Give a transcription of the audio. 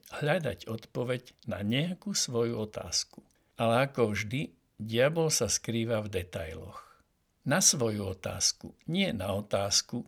hľadať odpoveď na nejakú svoju otázku. Ale ako vždy, diabol sa skrýva v detailoch. Na svoju otázku, nie na otázku,